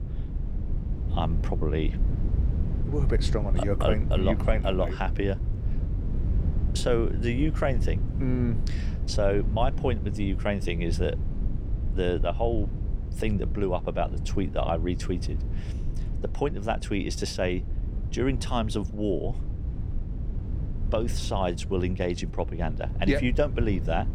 I'm probably you were a bit strong on the Ukraine, Ukraine, a, a, Ukraine, lot, Ukraine, a right? lot happier. So the Ukraine thing. Mm. So my point with the Ukraine thing is that the the whole thing that blew up about the tweet that I retweeted. The point of that tweet is to say, during times of war. Both sides will engage in propaganda. And yeah. if you don't believe that,